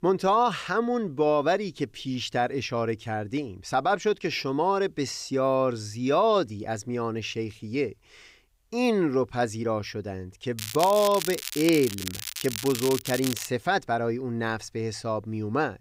منتها همون باوری که پیشتر اشاره کردیم سبب شد که شمار بسیار زیادی از میان شیخیه این رو پذیرا شدند که باب علم که بزرگترین صفت برای اون نفس به حساب می